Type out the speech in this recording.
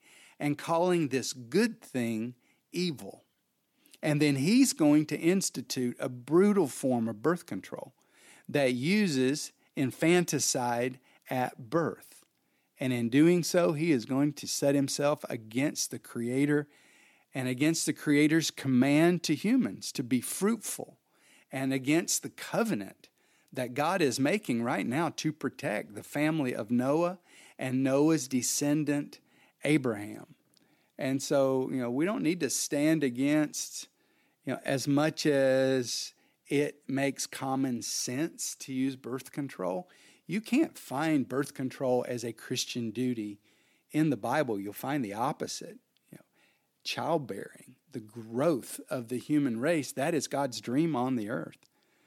and calling this good thing evil. And then he's going to institute a brutal form of birth control that uses infanticide at birth and in doing so he is going to set himself against the creator and against the creator's command to humans to be fruitful and against the covenant that God is making right now to protect the family of Noah and Noah's descendant Abraham and so you know we don't need to stand against you know as much as it makes common sense to use birth control. You can't find birth control as a Christian duty in the Bible. You'll find the opposite. You know, childbearing, the growth of the human race, that is God's dream on the earth.